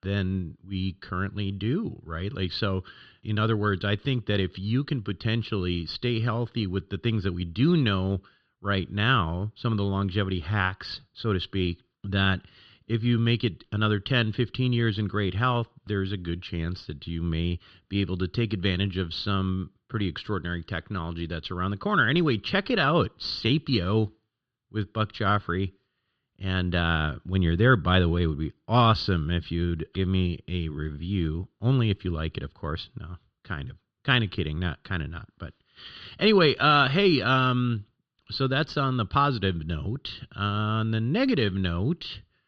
than we currently do right like so in other words i think that if you can potentially stay healthy with the things that we do know right now some of the longevity hacks so to speak that if you make it another 10, 15 years in great health, there's a good chance that you may be able to take advantage of some pretty extraordinary technology that's around the corner. Anyway, check it out, Sapio with Buck Joffrey. And uh, when you're there, by the way, it would be awesome if you'd give me a review, only if you like it, of course. No, kind of. Kind of kidding, not kind of not. But anyway, uh, hey, um, so that's on the positive note. On the negative note,